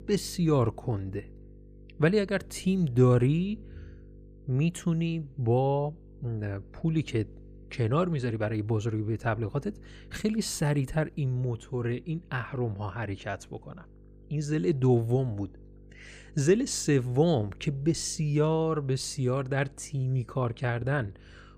بسیار کنده ولی اگر تیم داری میتونی با پولی که کنار میذاری برای بزرگی و تبلیغاتت خیلی سریعتر این موتور این احرام ها حرکت بکنن این زله دوم بود زل سوم که بسیار بسیار در تیمی کار کردن